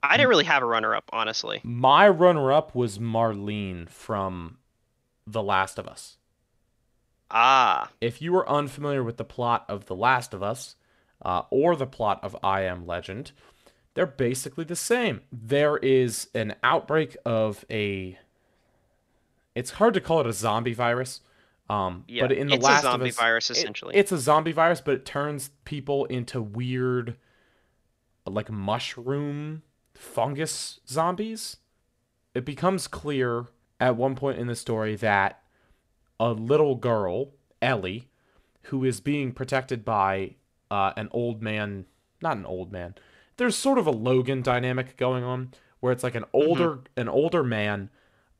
i didn't really have a runner up honestly my runner up was marlene from the last of us ah if you were unfamiliar with the plot of the last of us uh, or the plot of i am legend they're basically the same. There is an outbreak of a. It's hard to call it a zombie virus, um. Yeah. But in the it's last a zombie a, virus essentially. It, it's a zombie virus, but it turns people into weird, like mushroom fungus zombies. It becomes clear at one point in the story that a little girl, Ellie, who is being protected by uh, an old man, not an old man. There's sort of a Logan dynamic going on, where it's like an older, mm-hmm. an older man.